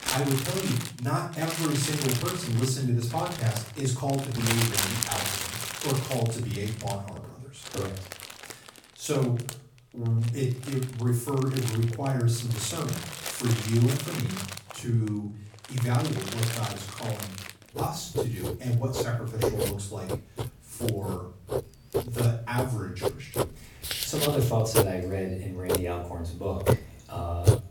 I would tell you, not every single person listening to this podcast is called to be a Randy Alcorn or called to be a Barnhart Brothers. Correct. So it it refer it requires some discernment for you and for me to evaluate what God is calling us to do and what sacrificial looks like for the average Christian. Some other thoughts that I read in Randy Alcorn's book. Uh,